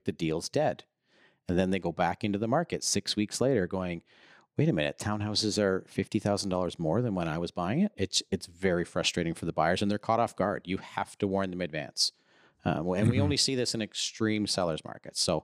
the deal's dead. And then they go back into the market six weeks later, going, Wait a minute, townhouses are $50,000 more than when I was buying it. It's, it's very frustrating for the buyers and they're caught off guard. You have to warn them in advance. Uh, and we only see this in extreme seller's markets. So,